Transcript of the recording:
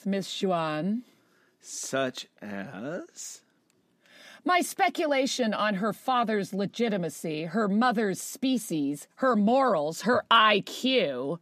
Miss Shuan, such as my speculation on her father's legitimacy, her mother's species, her morals, her IQ.